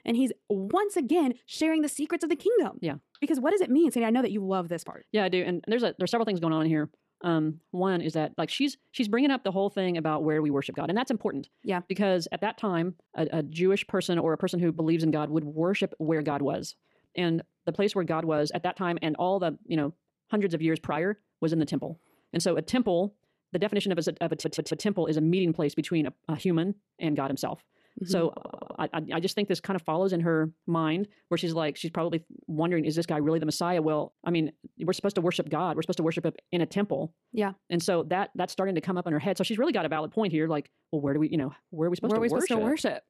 and he's, once again sharing the secrets of the kingdom yeah because what does it mean sandy i know that you love this part yeah i do and, and there's a there's several things going on in here um one is that like she's she's bringing up the whole thing about where we worship god and that's important yeah because at that time a, a jewish person or a person who believes in god would worship where god was and the place where god was at that time and all the you know hundreds of years prior, was in the temple. And so a temple, the definition of a, of a temple is a meeting place between a, a human and God himself. Mm-hmm. So I, I I just think this kind of follows in her mind, where she's like, she's probably wondering, is this guy really the Messiah? Well, I mean, we're supposed to worship God, we're supposed to worship in a temple. Yeah. And so that that's starting to come up in her head. So she's really got a valid point here. Like, well, where do we, you know, where are we supposed, are to, we worship supposed to worship? It?